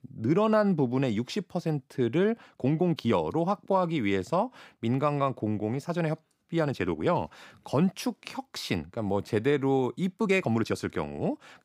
늘어난 부분의 60%를 공공기여로 확보하기 위해서 민간과 공공이 사전에 협의하는 제도고요. 건축혁신, 그러니까 뭐 제대로 이쁘게 건물을 지었을 경우,